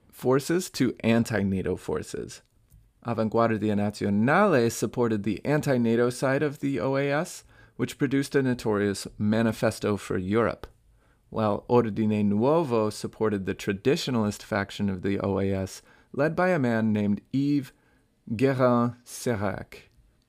forces to anti-NATO forces Avanguardia Nazionale supported the anti-NATO side of the OAS which produced a notorious manifesto for Europe while Ordine Nuovo supported the traditionalist faction of the OAS, led by a man named Yves Guérin Serac.